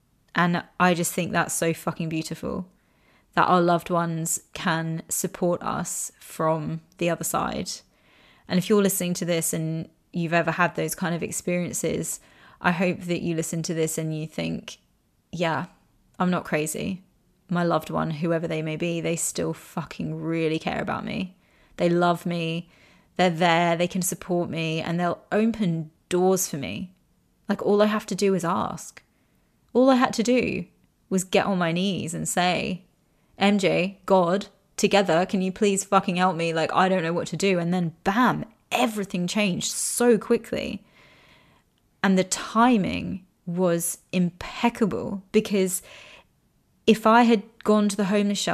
And I just think that's so fucking beautiful that our loved ones can support us from the other side. And if you're listening to this and you've ever had those kind of experiences, I hope that you listen to this and you think, yeah, I'm not crazy. My loved one, whoever they may be, they still fucking really care about me. They love me, they're there, they can support me, and they'll open doors for me. Like, all I have to do is ask. All I had to do was get on my knees and say, MJ, God, together, can you please fucking help me? Like, I don't know what to do. And then, bam, everything changed so quickly. And the timing was impeccable because. If I had gone to the homeless